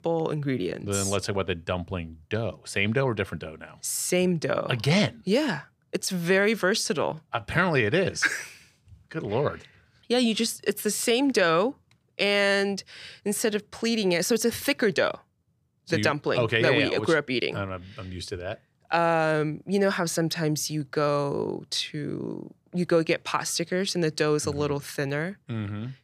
ingredients. Then let's talk about the dumpling dough. Same dough or different dough now? Same dough again? Yeah, it's very versatile. Apparently, it is. Good lord! Yeah, you just—it's the same dough, and instead of pleating it, so it's a thicker dough. The so you, dumpling okay, that yeah, we yeah, which, grew up eating. I'm, I'm used to that. Um, you know how sometimes you go to you go get potstickers and the dough is a mm-hmm. little thinner. Mm-hmm.